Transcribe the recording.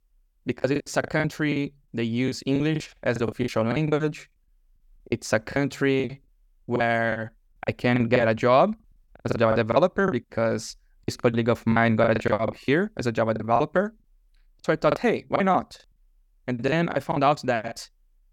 because it's a country. They use English as the official language. It's a country where I can get a job as a Java developer because this colleague of mine got a job here as a Java developer. So I thought, hey, why not? And then I found out that